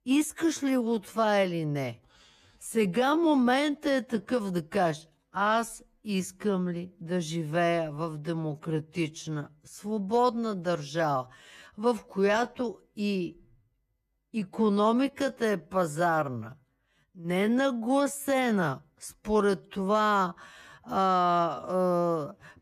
искаш ли го това или не? Сега момента е такъв да кажеш аз искам ли да живея в демократична, свободна държава, в която и економиката е пазарна, не е нагласена според това а, а,